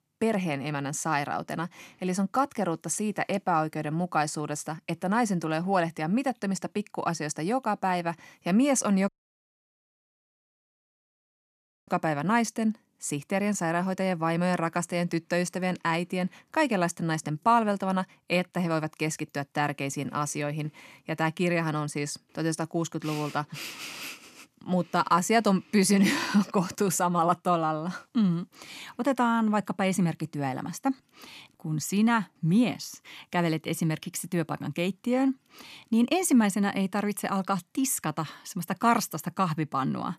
perheen emännän sairautena. Eli se on katkeruutta siitä epäoikeudenmukaisuudesta, että naisen tulee huolehtia mitättömistä pikkuasioista joka päivä ja mies on joka päivä naisten Sihteerien, sairaanhoitajien, vaimojen, rakastajien, tyttöystävien, äitien, kaikenlaisten naisten palveltavana, että he voivat keskittyä tärkeisiin asioihin. Ja tämä kirjahan on siis 1960 luvulta mutta asiat on pysynyt samalla tolalla. Mm. Otetaan vaikkapa esimerkki työelämästä. Kun sinä, mies, kävelet esimerkiksi työpaikan keittiöön, niin ensimmäisenä ei tarvitse alkaa tiskata semmoista karstasta kahvipannua,